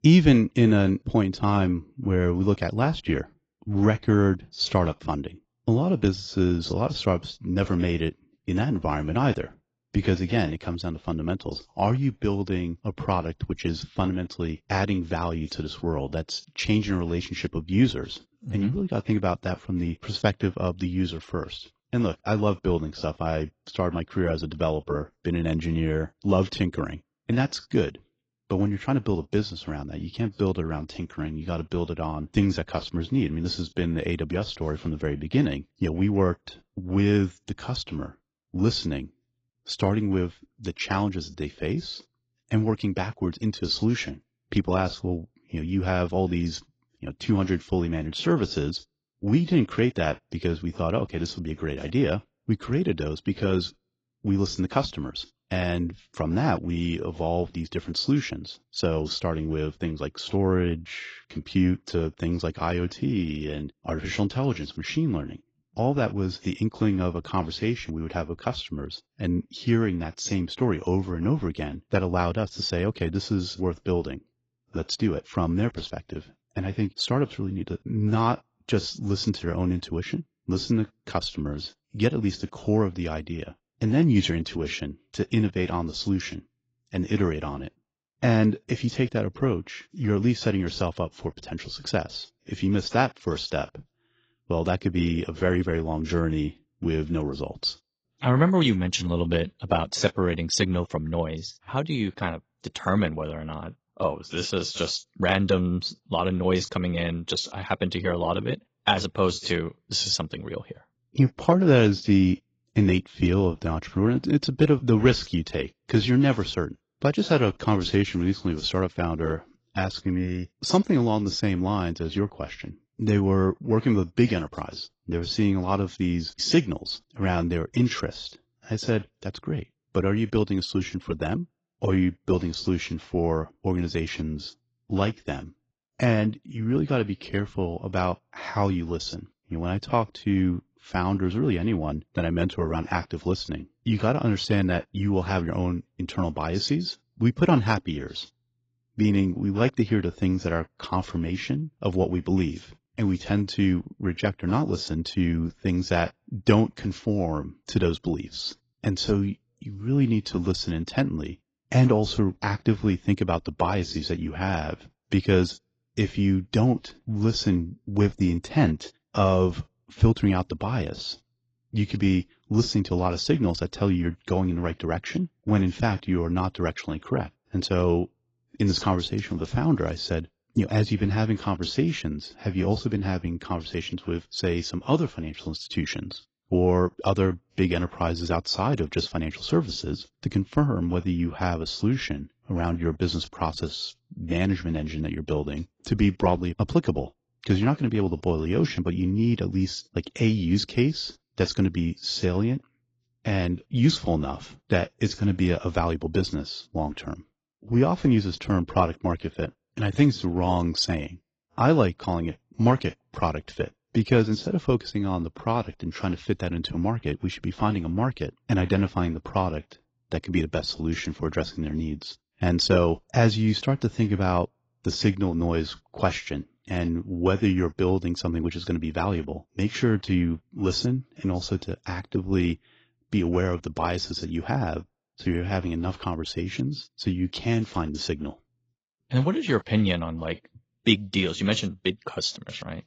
even in a point in time where we look at last year record startup funding a lot of businesses a lot of startups never made it in that environment either because again it comes down to fundamentals are you building a product which is fundamentally adding value to this world that's changing a relationship of users and you really got to think about that from the perspective of the user first and look i love building stuff i started my career as a developer been an engineer love tinkering and that's good but when you're trying to build a business around that you can't build it around tinkering you got to build it on things that customers need i mean this has been the aws story from the very beginning yeah you know, we worked with the customer listening starting with the challenges that they face and working backwards into a solution people ask well you know you have all these you know, 200 fully managed services. we didn't create that because we thought, oh, okay, this would be a great idea. we created those because we listened to customers. and from that, we evolved these different solutions. so starting with things like storage, compute, to things like iot and artificial intelligence, machine learning, all that was the inkling of a conversation we would have with customers and hearing that same story over and over again that allowed us to say, okay, this is worth building. let's do it from their perspective. And I think startups really need to not just listen to their own intuition, listen to customers, get at least the core of the idea, and then use your intuition to innovate on the solution and iterate on it. And if you take that approach, you're at least setting yourself up for potential success. If you miss that first step, well, that could be a very, very long journey with no results. I remember you mentioned a little bit about separating signal from noise. How do you kind of determine whether or not? Oh, this is just random, a lot of noise coming in. Just I happen to hear a lot of it, as opposed to this is something real here. You know, part of that is the innate feel of the entrepreneur. It's a bit of the risk you take because you're never certain. But I just had a conversation recently with a startup founder asking me something along the same lines as your question. They were working with a big enterprise, they were seeing a lot of these signals around their interest. I said, That's great, but are you building a solution for them? Or are you building a solution for organizations like them? And you really got to be careful about how you listen. You know, when I talk to founders, really anyone that I mentor around active listening, you got to understand that you will have your own internal biases. We put on happy ears, meaning we like to hear the things that are confirmation of what we believe. And we tend to reject or not listen to things that don't conform to those beliefs. And so you really need to listen intently and also actively think about the biases that you have because if you don't listen with the intent of filtering out the bias you could be listening to a lot of signals that tell you you're going in the right direction when in fact you are not directionally correct and so in this conversation with the founder i said you know as you've been having conversations have you also been having conversations with say some other financial institutions or other big enterprises outside of just financial services to confirm whether you have a solution around your business process management engine that you're building to be broadly applicable. Because you're not going to be able to boil the ocean, but you need at least like a use case that's going to be salient and useful enough that it's going to be a valuable business long term. We often use this term product market fit, and I think it's the wrong saying. I like calling it market product fit because instead of focusing on the product and trying to fit that into a market, we should be finding a market and identifying the product that could be the best solution for addressing their needs. And so, as you start to think about the signal noise question and whether you're building something which is going to be valuable, make sure to listen and also to actively be aware of the biases that you have so you're having enough conversations so you can find the signal. And what is your opinion on like big deals? You mentioned big customers, right?